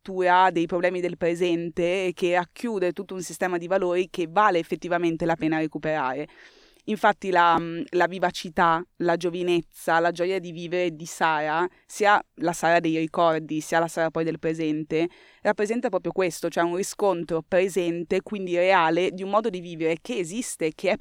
dei problemi del presente che che racchiude tutto un sistema di valori che vale effettivamente la pena recuperare. Infatti la, la vivacità, la giovinezza, la gioia di vivere di Sara, sia la Sara dei ricordi, sia la Sara poi del presente, rappresenta proprio questo: cioè un riscontro presente, quindi reale, di un modo di vivere che esiste, che è